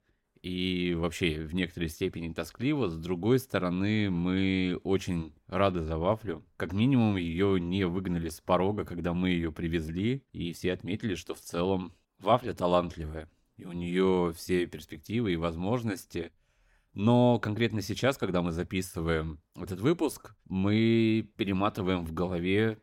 и вообще в некоторой степени тоскливо. С другой стороны, мы очень рады за вафлю. Как минимум ее не выгнали с порога, когда мы ее привезли. И все отметили, что в целом вафля талантливая. И у нее все перспективы и возможности. Но конкретно сейчас, когда мы записываем этот выпуск, мы перематываем в голове